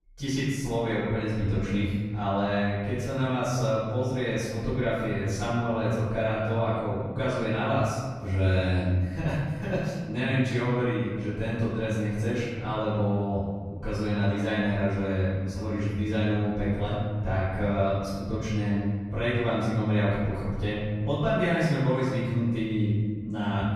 tisíc slov je úplne zbytočných, ale keď sa na vás pozrie z fotografie Samuele Zokarato, ako ukazuje na vás, že neviem, či hovorí, že tento dres nechceš, alebo ukazuje na dizajnera, že zhoríš v dizajnovom pekle, tak skutočne prejdú vám zimomriavky po chrbte. Od Bardiany sme boli zvyknutí na